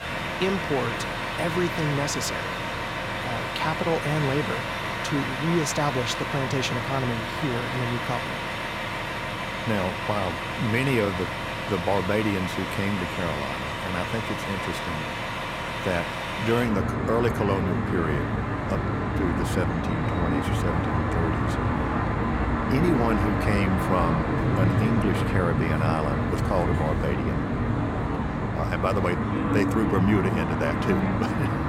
import everything necessary, uh, capital and labor, to reestablish the plantation economy here in a new colony. Now, while many of the, the Barbadians who came to Carolina, and I think it's interesting that during the early colonial period, up uh, through the 1720s or 1730s. Anyone who came from an English Caribbean island was called a Barbadian. Uh, and by the way, they threw Bermuda into that too,